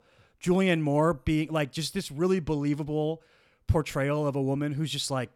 Julianne Moore being like just this really believable portrayal of a woman who's just like